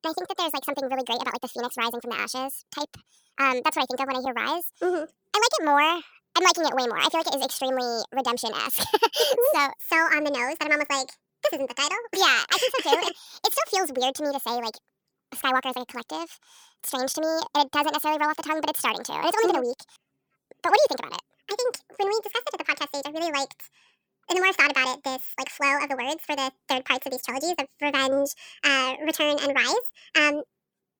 And I think that there's like something really great about like the Phoenix rising from the ashes type. Um, that's what I think of when I hear Rise. Mm-hmm. I like it more. I'm liking it way more. I feel like it is extremely redemption esque. Mm-hmm. so-, so on the nose that I'm almost like. This isn't the title. yeah, I think so too. And it, it still feels weird to me to say like Skywalker is like a collective. It's strange to me and it doesn't necessarily roll off the tongue, but it's starting to. And it's only mm-hmm. been a week. But what do you think about it? I think when we discussed it at the podcast stage, I really liked and the more I've thought about it, this like flow of the words for the third parts of these trilogies, the Revenge Uh, return and rise. Um,